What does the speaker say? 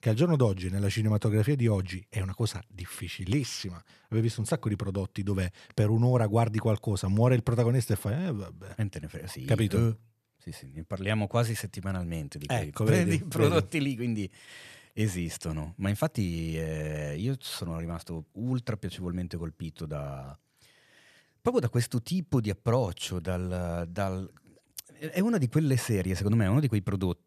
Che al giorno d'oggi, nella cinematografia di oggi, è una cosa difficilissima. Avevi visto un sacco di prodotti dove per un'ora guardi qualcosa, muore il protagonista e fai, eh, vabbè, ne frega. Sì. capito? Sì, sì. Ne parliamo quasi settimanalmente di, quei ecco, t- di prodotti lì, quindi. Esistono, ma infatti eh, io sono rimasto ultra piacevolmente colpito da... proprio da questo tipo di approccio. Dal, dal... È una di quelle serie, secondo me, è uno di quei